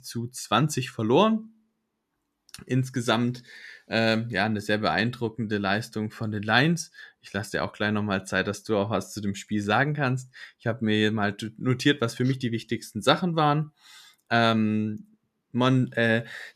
zu 20 verloren. Insgesamt äh, ja, eine sehr beeindruckende Leistung von den Lions. Ich lasse dir auch gleich nochmal Zeit, dass du auch was zu dem Spiel sagen kannst. Ich habe mir mal notiert, was für mich die wichtigsten Sachen waren. Ähm, Mon, äh,